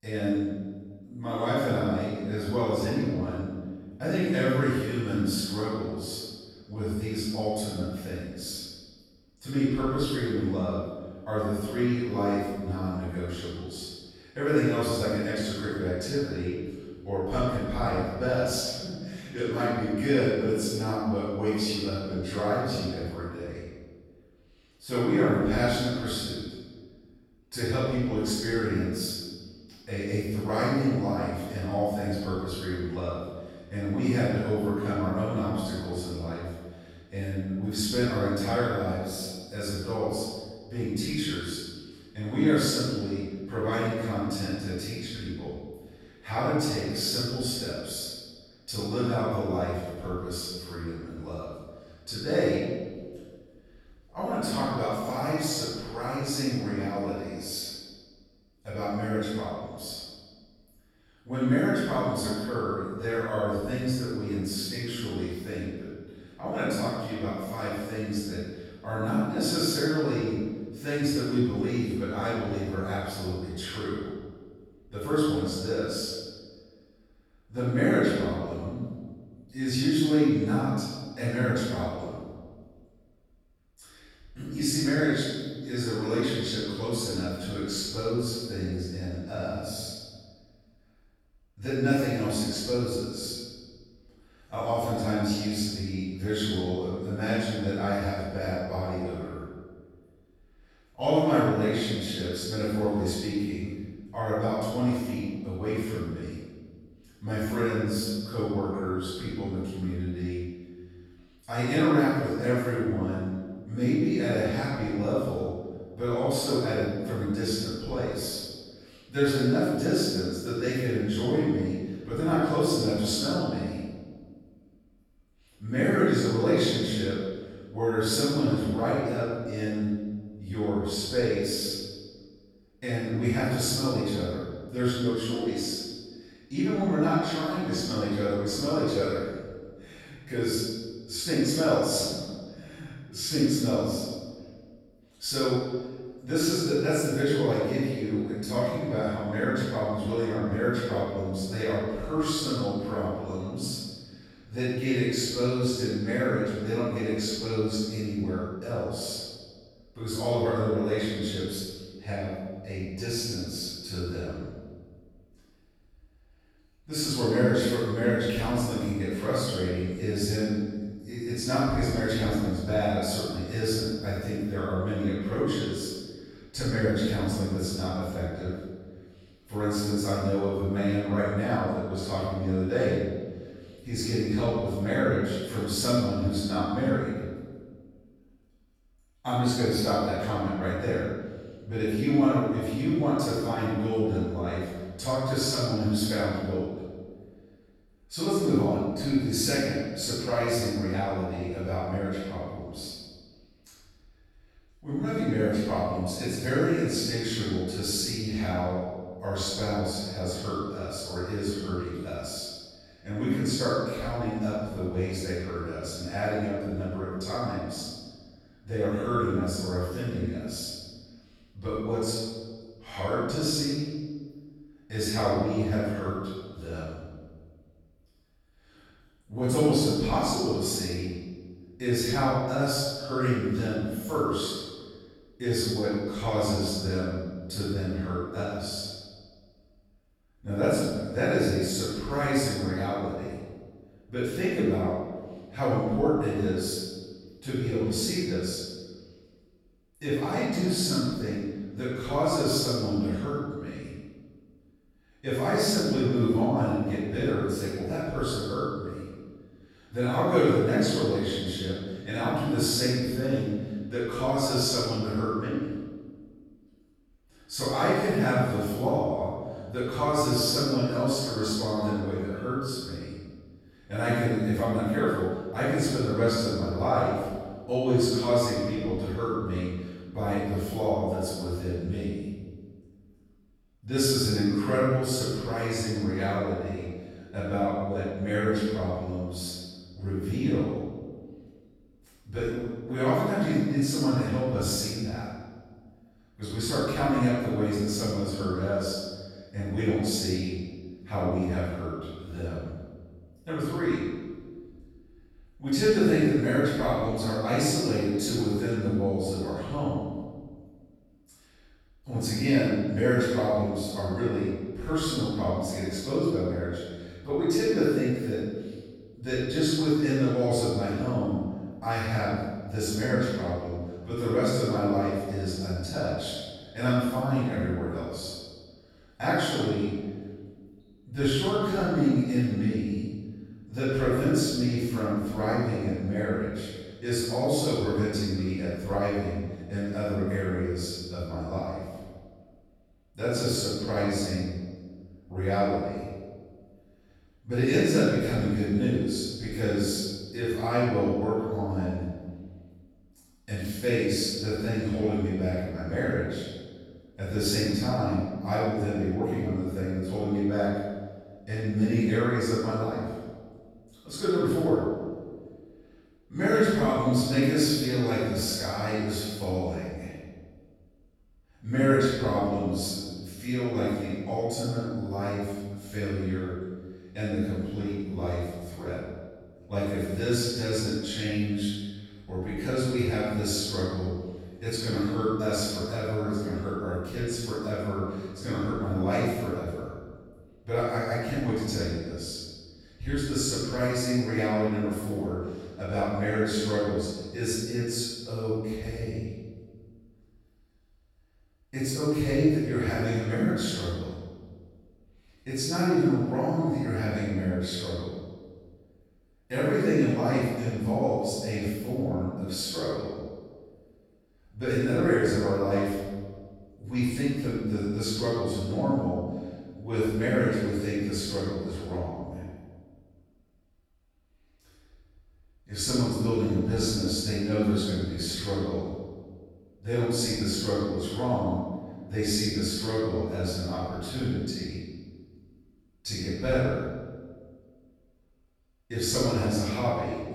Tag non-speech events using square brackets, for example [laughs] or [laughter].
And my wife and I, as well as anyone, I think every human struggles with these ultimate things. To me, purpose, freedom, and love are the three life non negotiables. Everything else is like an extracurricular activity. Or pumpkin pie at the best. [laughs] it might be good, but it's not what wakes you up and drives you every day. So, we are in a passionate pursuit to help people experience a, a thriving life in all things purpose, freedom, and love. And we had to overcome our own obstacles in life. And we've spent our entire lives as adults being teachers. And we are simply providing content to teach people. How to take simple steps to live out the life of purpose, freedom, and love. Today, I want to talk about five surprising realities about marriage problems. When marriage problems occur, there are things that we instinctually think, but I want to talk to you about five things that are not necessarily things that we believe, but I believe are absolutely true. The first one is this. The marriage problem is usually not a marriage problem. You see, marriage is a relationship close enough to expose things in us that nothing else exposes. I'll oftentimes use the visual imagine that I have bad body odor. All of my relationships, metaphorically speaking, are about 20 feet away from me. My friends, co workers, people in the community. I interact with everyone, maybe at a happy level, but also at a, from a distant place. There's enough distance that they can enjoy me, but they're not close enough to smell me. Marriage is a relationship where someone is right up in your space. And we have to smell each other. There's no choice. Even when we're not trying to smell each other, we smell each other. [laughs] Cause stink smells. [laughs] stink smells. So this is the that's the visual I give you in talking about how marriage problems really aren't marriage problems. They are personal problems that get exposed in marriage, but they don't get exposed anywhere else. Because all of our other relationships have a distance to them. This is where marriage for marriage counseling can get frustrating, is in it's not because marriage counseling is bad, it certainly isn't. I think there are many approaches to marriage counseling that's not effective. For instance, I know of a man right now that was talking to me the other day, and he's getting help with marriage from someone who's not married. I'm just going to stop that comment right there. But if you, want to, if you want to find gold in life, talk to someone who's found gold. So let's move on to the second surprising reality about marriage problems. When we're having marriage problems, it's very instinctual to see how our spouse has hurt us or is hurting us. And we can start counting up the ways they hurt us and adding up the number of times they are hurting us or offending us. But what's hard to see is how we have hurt them. What's almost impossible to see is how us hurting them first is what causes them to then hurt us. Now, that's a, that is a surprising reality. But think about how important it is to be able to see this. If I do something that causes someone to hurt me, if I simply move on and get bitter and say, well, that person hurt me, then I'll go to the next relationship and I'll do the same thing that causes someone to hurt me. So I can have the flaw that causes someone else to respond in a way that hurts me. And I can, if I'm not careful, I can spend the rest of my life. Always causing people to hurt me by the flaw that's within me. This is an incredible, surprising reality about what marriage problems reveal. But we oftentimes need someone to help us see that because we start counting up the ways that someone has hurt us and we don't see how we have hurt them. Number three, we tend to think that marriage problems are isolated to within the walls of our home. Once again, marriage problems are really personal problems to get exposed by marriage, but we tend to think that, that just within the walls of my home, I have this marriage problem, but the rest of my life is untouched and I'm fine everywhere else. Actually the shortcoming in me that prevents me from thriving at marriage is also preventing me at thriving in other areas of my life. that's a surprising reality. but it ends up becoming good news because if i will work on and face the thing holding me back in my marriage, at the same time, i will then be working on the thing that's holding me back in many areas of my life. Let's go to number four. Marriage problems make us feel like the sky is falling. Marriage problems feel like the ultimate life failure and the complete life threat. Like if this doesn't change, or because we have this struggle, it's going to hurt us forever. It's going to hurt our kids forever. It's going to hurt my life forever. But I, I can't wait to tell you this. Here's the surprising reality number 4 about marriage struggles is it's okay. It's okay that you're having a marriage struggle. It's not even wrong that you're having a marriage struggle. Everything in life involves a form of struggle. But in other areas of our life we think the the, the struggles normal with marriage we think the struggle is wrong. If someone's building a business, they know there's going to be struggle. They don't see the struggle as wrong. They see the struggle as an opportunity to get better. If someone has a hobby,